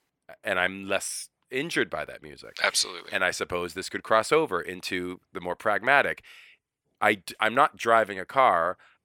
and I'm less injured by that music absolutely and i suppose this could cross over into the more pragmatic i i'm not driving a car